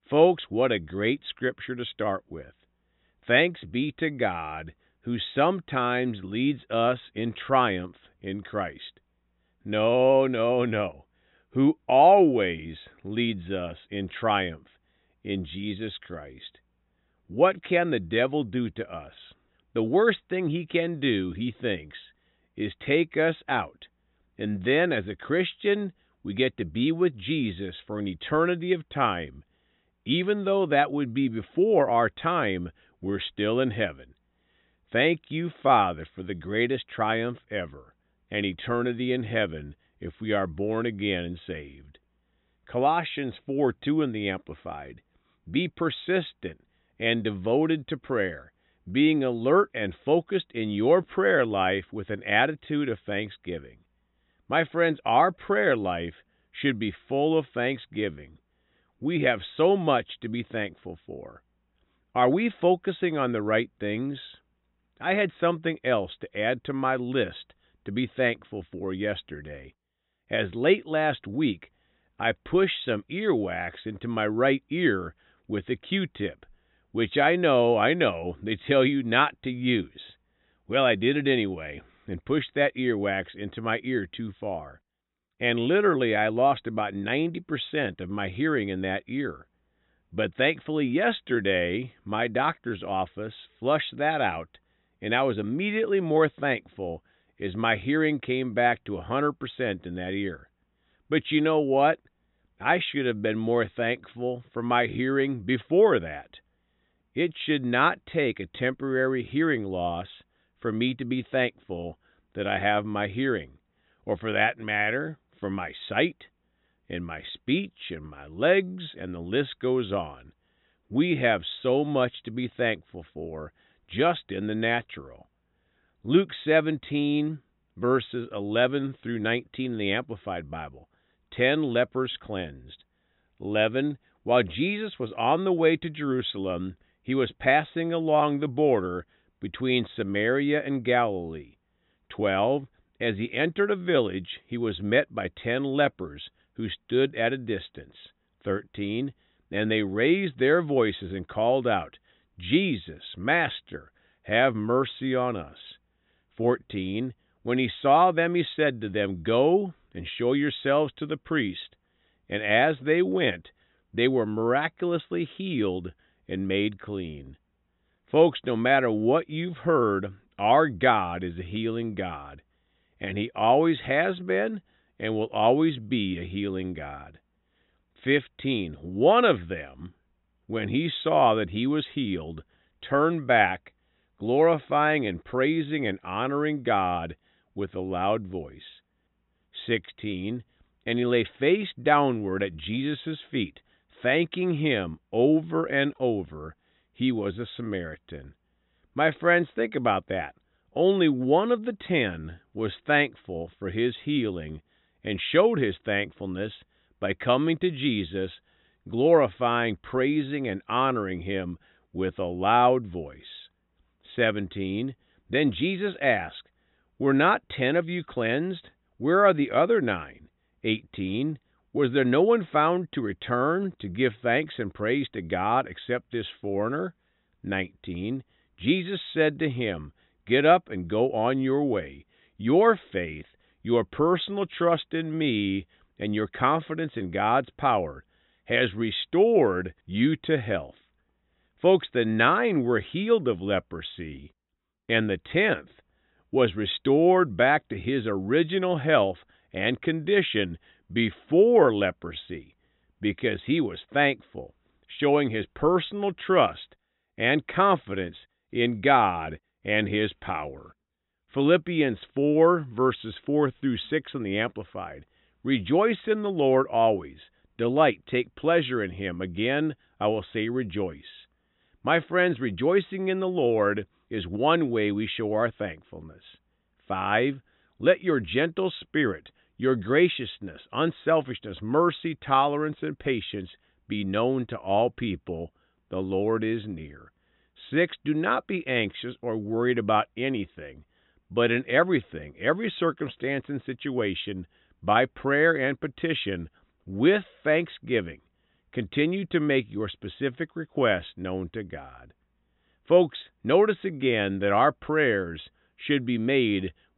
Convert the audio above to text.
Folks, what a great scripture to start with. Thanks be to God who sometimes leads us in triumph in Christ. No, no, no. Who always leads us in triumph in Jesus Christ. What can the devil do to us? The worst thing he can do, he thinks, is take us out. And then, as a Christian, we get to be with Jesus for an eternity of time, even though that would be before our time. We're still in heaven. Thank you, Father, for the greatest triumph ever and eternity in heaven if we are born again and saved. Colossians 4 2 in the Amplified. Be persistent and devoted to prayer, being alert and focused in your prayer life with an attitude of thanksgiving. My friends, our prayer life should be full of thanksgiving. We have so much to be thankful for. Are we focusing on the right things? I had something else to add to my list to be thankful for yesterday. As late last week, I pushed some earwax into my right ear with a q tip, which I know, I know, they tell you not to use. Well, I did it anyway, and pushed that earwax into my ear too far. And literally, I lost about ninety percent of my hearing in that ear but thankfully yesterday my doctor's office flushed that out and i was immediately more thankful as my hearing came back to a hundred per cent in that ear but you know what i should have been more thankful for my hearing before that it should not take a temporary hearing loss for me to be thankful that i have my hearing or for that matter for my sight in my speech and my legs and the list goes on we have so much to be thankful for just in the natural luke seventeen verses eleven through nineteen in the amplified bible ten lepers cleansed eleven while jesus was on the way to jerusalem he was passing along the border between samaria and galilee twelve as he entered a village he was met by ten lepers who stood at a distance 13 and they raised their voices and called out Jesus master have mercy on us 14 when he saw them he said to them go and show yourselves to the priest and as they went they were miraculously healed and made clean folks no matter what you've heard our god is a healing god and he always has been and will always be a healing God. 15. One of them, when he saw that he was healed, turned back, glorifying and praising and honoring God with a loud voice. 16. And he lay face downward at Jesus' feet, thanking him over and over he was a Samaritan. My friends, think about that. Only one of the ten was thankful for his healing and showed his thankfulness by coming to Jesus glorifying praising and honoring him with a loud voice 17 then Jesus asked were not 10 of you cleansed where are the other 9 18 was there no one found to return to give thanks and praise to God except this foreigner 19 Jesus said to him get up and go on your way your faith Your personal trust in me and your confidence in God's power has restored you to health. Folks, the nine were healed of leprosy, and the tenth was restored back to his original health and condition before leprosy because he was thankful, showing his personal trust and confidence in God and his power philippians 4 verses 4 through 6 in the amplified rejoice in the lord always delight take pleasure in him again i will say rejoice. my friends rejoicing in the lord is one way we show our thankfulness five let your gentle spirit your graciousness unselfishness mercy tolerance and patience be known to all people the lord is near six do not be anxious or worried about anything. But in everything, every circumstance and situation, by prayer and petition, with thanksgiving, continue to make your specific request known to God. Folks, notice again that our prayers should be made